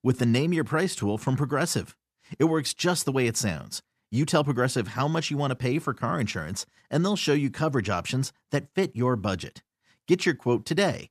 with the Name Your Price tool from Progressive. It works just the way it sounds. You tell Progressive how much you want to pay for car insurance, and they'll show you coverage options that fit your budget. Get your quote today